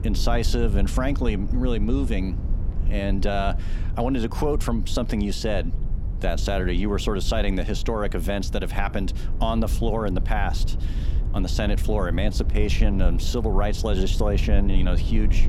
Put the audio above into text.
incisive and, frankly, really moving. And uh, I wanted to quote from something you said that Saturday. You were sort of citing the historic events that have happened on the floor in the past, on the Senate floor, emancipation and civil rights legislation. You know, huge.